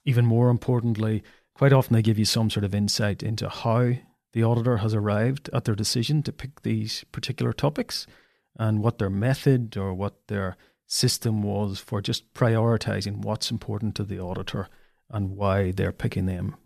even more importantly, Quite often, they give you some sort of insight into how the auditor has arrived at their decision to pick these particular topics and what their method or what their system was for just prioritizing what's important to the auditor and why they're picking them